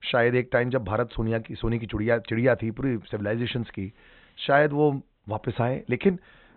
शायद एक टाइम जब की,